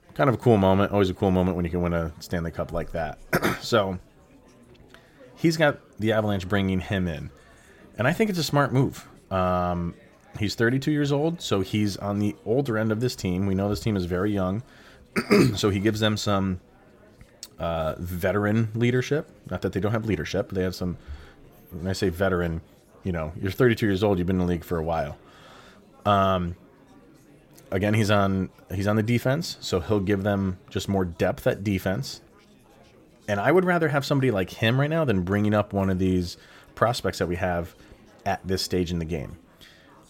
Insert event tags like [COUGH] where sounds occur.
kind of a cool moment always a cool moment when you can win a stanley cup like that [CLEARS THROAT] so he's got the avalanche bringing him in and i think it's a smart move um, he's 32 years old so he's on the older end of this team we know this team is very young [CLEARS THROAT] so he gives them some uh, veteran leadership not that they don't have leadership but they have some when i say veteran you know you're 32 years old you've been in the league for a while um, again he's on he's on the defense so he'll give them just more depth at defense and i would rather have somebody like him right now than bringing up one of these prospects that we have at this stage in the game